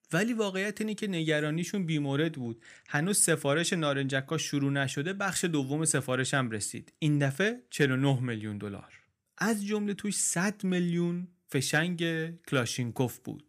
ولی واقعیت اینه که نگرانیشون بیمورد بود هنوز سفارش نارنجک ها شروع نشده بخش دوم سفارش هم رسید این دفعه 49 میلیون دلار از جمله توش 100 میلیون فشنگ کلاشینکوف بود